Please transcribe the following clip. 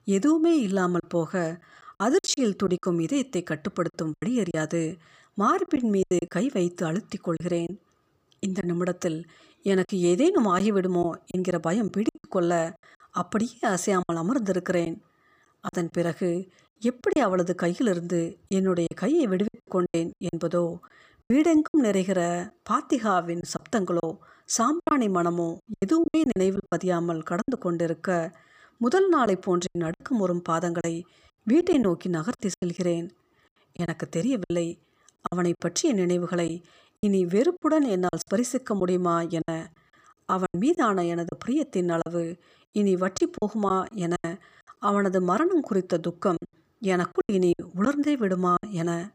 எதுவுமே இல்லாமல் போக அதிர்ச்சியில் துடிக்கும் இதயத்தை கட்டுப்படுத்தும் வழி அறியாது மார்பின் மீது கை வைத்து அழுத்திக் கொள்கிறேன் இந்த நிமிடத்தில் எனக்கு ஏதேனும் ஆகிவிடுமோ என்கிற பயம் பிடித்து கொள்ள அப்படியே அசையாமல் அமர்ந்திருக்கிறேன் அதன் பிறகு எப்படி அவளது கையிலிருந்து என்னுடைய கையை விடுவித்துக்கொண்டேன் என்பதோ வீடெங்கும் நிறைகிற பாத்திகாவின் சப்தங்களோ சாம்பிராணி மனமோ எதுவுமே நினைவில் பதியாமல் கடந்து கொண்டிருக்க முதல் நாளை போன்றே நடுக்குமுறும் பாதங்களை வீட்டை நோக்கி நகர்த்தி செல்கிறேன் எனக்கு தெரியவில்லை அவனை பற்றிய நினைவுகளை இனி வெறுப்புடன் என்னால் ஸ்பரிசிக்க முடியுமா என அவன் மீதான எனது பிரியத்தின் அளவு இனி வற்றி போகுமா என அவனது மரணம் குறித்த துக்கம் எனக்குள் இனி உலர்ந்தே விடுமா என